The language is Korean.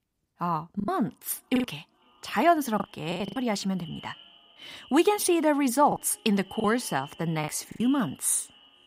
어, months, 이렇게 자연스럽게 처리하시면 됩니다. We can see the results in the course of the next few months.